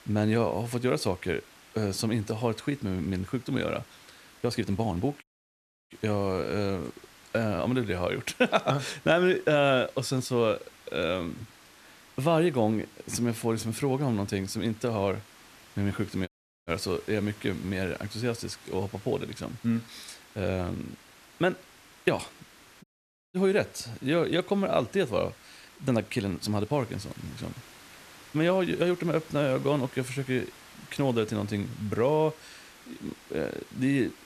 Men jag har fått göra saker som inte har ett skit med min sjukdom att göra. Jag har skrivit en barnbok. Jag, äh, äh, ja, men det är det jag har gjort. Nej, men, äh, och sen så... Äh, varje gång som jag får liksom en fråga om någonting som inte har... Med min sjukdom att göra så är jag mycket mer entusiastisk och hoppar på det. Liksom. Mm. Um, men ja, du har ju rätt. Jag, jag kommer alltid att vara den där killen som hade Parkinson. Liksom. Men jag har, jag har gjort det med öppna ögon och jag försöker knåda det till någonting bra. Det,